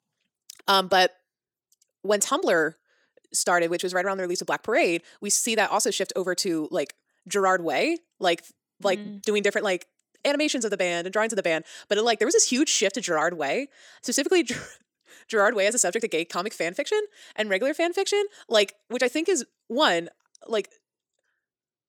Um, but when Tumblr started, which was right around the release of Black Parade, we see that also shift over to like Gerard Way, like like mm. doing different, like animations of the band and drawings of the band but it, like there was this huge shift to Gerard Way specifically Ger- Gerard Way as a subject of gay comic fan fiction and regular fan fiction like which i think is one like